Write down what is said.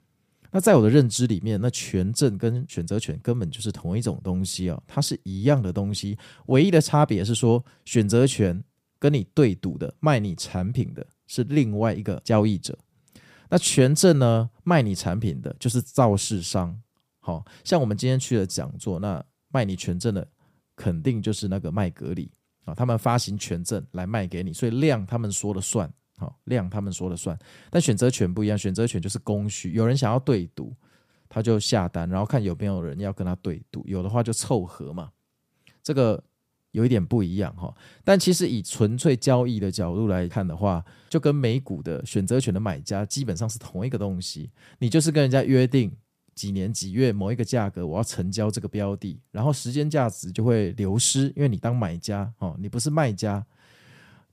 。那在我的认知里面，那权证跟选择权根本就是同一种东西啊，它是一样的东西，唯一的差别是说选择权跟你对赌的卖你产品的，是另外一个交易者；那权证呢，卖你产品的就是造市商。好像我们今天去的讲座那。卖你权证的肯定就是那个卖格里啊、哦，他们发行权证来卖给你，所以量他们说了算，好、哦、量他们说了算。但选择权不一样，选择权就是供需，有人想要对赌，他就下单，然后看有没有人要跟他对赌，有的话就凑合嘛。这个有一点不一样哈、哦。但其实以纯粹交易的角度来看的话，就跟美股的选择权的买家基本上是同一个东西，你就是跟人家约定。几年几月某一个价格，我要成交这个标的，然后时间价值就会流失，因为你当买家哦，你不是卖家